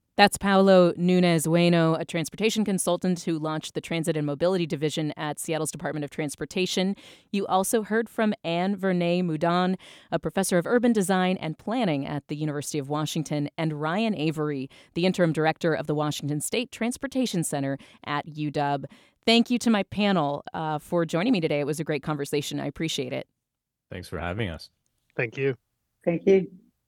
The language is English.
That's Paolo Nunes Bueno, a transportation consultant who launched the Transit and Mobility Division at Seattle's Department of Transportation. You also heard from Anne Vernay Moudon, a professor of urban design and planning at the University of Washington, and Ryan Avery, the interim director of the Washington State Transportation Center at UW. Thank you to my panel uh, for joining me today. It was a great conversation. I appreciate it. Thanks for having us. Thank you. Thank you.